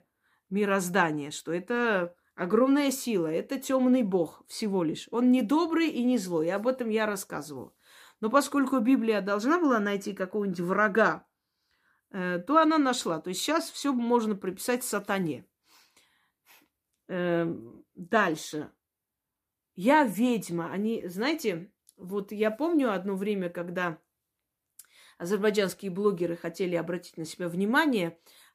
мироздания, что это огромная сила это темный бог всего лишь он не добрый и не злой и об этом я рассказывала но поскольку Библия должна была найти какого-нибудь врага то она нашла то есть сейчас все можно прописать сатане дальше я ведьма они знаете вот я помню одно время когда азербайджанские блогеры хотели обратить на себя внимание